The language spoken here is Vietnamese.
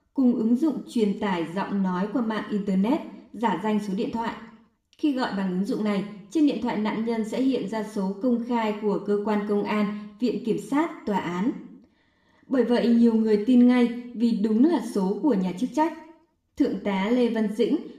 cùng ứng dụng truyền tải giọng nói qua mạng internet, giả danh số điện thoại. Khi gọi bằng ứng dụng này, trên điện thoại nạn nhân sẽ hiện ra số công khai của cơ quan công an, viện kiểm sát, tòa án. Bởi vậy nhiều người tin ngay vì đúng là số của nhà chức trách. Thượng tá Lê Văn Dĩnh,